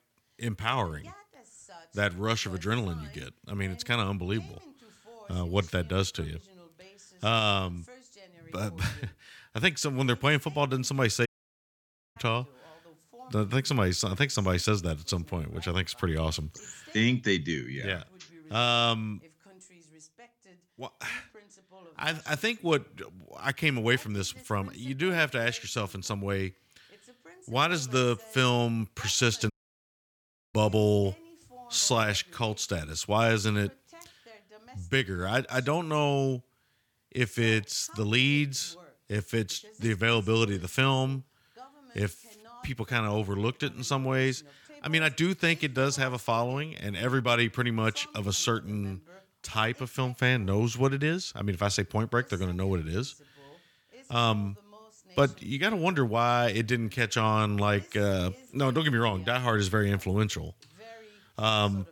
empowering that rush of adrenaline you get. I mean, it's kind of unbelievable uh, what that does to you. Um but, but I think some when they're playing football, didn't somebody say Utah? I think somebody I think somebody says that at some point, which I think is pretty awesome. I think they do, yeah. yeah. Um well, I think what I came away from this from, you do have to ask yourself in some way, why does the film persist in bubble slash cult status? Why isn't it bigger? I, I don't know if it's the leads, if it's the availability of the film, if people kind of overlooked it in some ways. I mean, I do think it does have a following and everybody pretty much of a certain type of film fan knows what it is. I mean, if I say Point Break, they're going to know what it is. Um but you got to wonder why it didn't catch on like uh no, don't get me wrong, Die Hard is very influential. Um